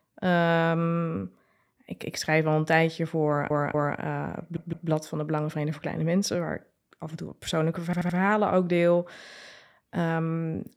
Um, ik, ik schrijf al een tijdje voor uh, het blad van de Belangenvereniging voor Kleine Mensen, waar ik af en toe persoonlijke verhalen ook deel. Um,